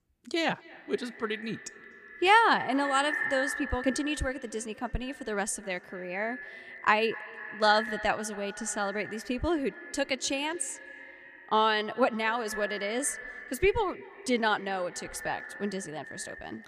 Yeah, which is pretty neat yeah and a lot of those people continue to work at the disney company for the rest of their career i love that that was a way to celebrate these people who took a chance on what now is what it is because people did not know what to expect when disneyland first